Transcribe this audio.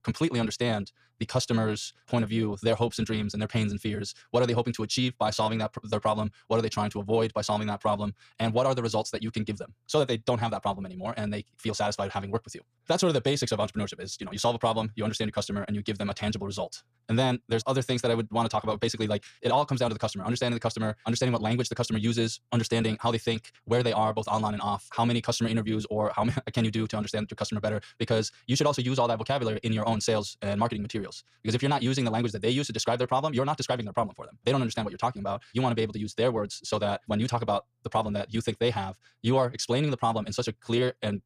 completely understand the customer's point of view their hopes and dreams and their pains and fears what are they hoping to achieve by solving that pr- their problem what are they trying to avoid by solving that problem and what are the results that you can give them so that they don't have that problem anymore and they feel satisfied having worked with you that's sort of the basics of entrepreneurship is you know you solve a problem you understand your customer and you give them a tangible result and then there's other things that i would want to talk about basically like it all comes down to the customer understanding the customer understanding what language the customer uses understanding how they think where they are both online and off how many customer interviews or how many can you do to understand your customer better because you should also use all that vocabulary in your own sales and marketing materials because if you're not using the language that they use to describe their problem, you're not describing their problem for them. They don't understand what you're talking about. You want to be able to use their words so that when you talk about the problem that you think they have, you are explaining the problem in such a clear and